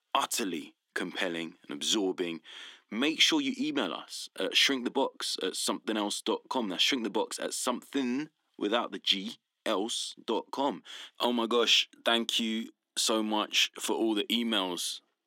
utterly compelling and absorbing, make sure you email us at shrinkthebox at somethingelse.com. That's shrinkthebox at something without the G, else.com. Oh my gosh, thank you so much for all the emails